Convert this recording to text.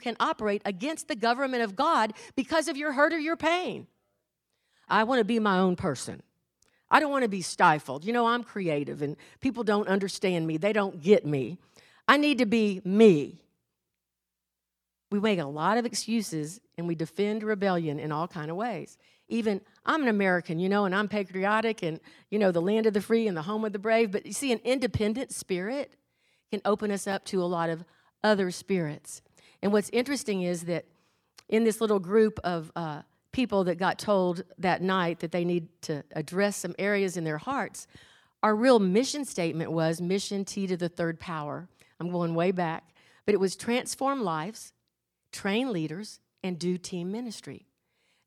operate against the government of god because of your hurt or your pain i want to be my own person i don't want to be stifled you know i'm creative and people don't understand me they don't get me i need to be me we make a lot of excuses and we defend rebellion in all kinds of ways even I'm an American, you know, and I'm patriotic and, you know, the land of the free and the home of the brave. But you see, an independent spirit can open us up to a lot of other spirits. And what's interesting is that in this little group of uh, people that got told that night that they need to address some areas in their hearts, our real mission statement was mission T to the third power. I'm going way back, but it was transform lives, train leaders, and do team ministry